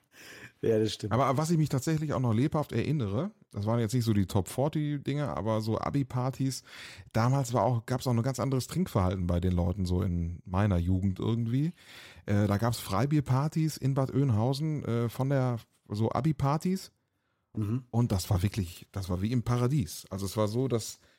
Ja, das stimmt. Aber was ich mich tatsächlich auch noch lebhaft erinnere, das waren jetzt nicht so die Top-40-Dinge, aber so Abi-Partys. Damals auch, gab es auch ein ganz anderes Trinkverhalten bei den Leuten, so in meiner Jugend irgendwie. Äh, da gab es Freibier-Partys in Bad Oeynhausen äh, von der, so Abi-Partys. Mhm. Und das war wirklich, das war wie im Paradies. Also es war so, dass,